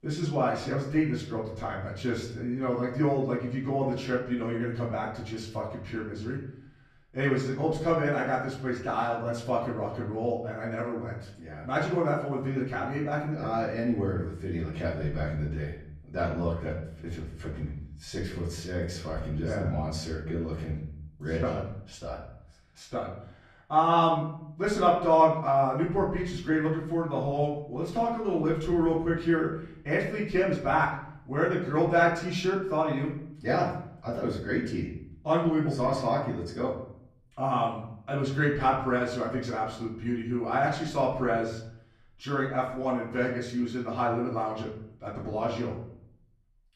This is why, see, I was dating this girl at the time that just, you know, like the old, like if you go on yeah. the trip, you know, you're going to come back to just fucking pure misery. Anyways, he's like, oh, come in. I got this place dialed. Let's fucking rock and roll. And I never went. Yeah. Imagine going that phone with Viddy Le Cavier back in the day. Uh, anywhere with Viddy Le back in the day. That look, that it's a fucking six foot six, fucking just yeah. a monster. Good looking. Rich. Stud. Stud. Stud. Um, listen up, dog. Uh, Newport Beach is great. Looking forward to the whole. Well, let's talk a little live tour real quick here. Anthony Kim is back. Wearing the girl dad t shirt. Thought of you. Yeah. I thought it was great tea. Unbelievable. Sauce tea. hockey. Let's go. Um, it was great, Pat Perez, who I think is an absolute beauty. Who I actually saw Perez during F1 in Vegas. He was in the High Limit Lounge at, at the Bellagio,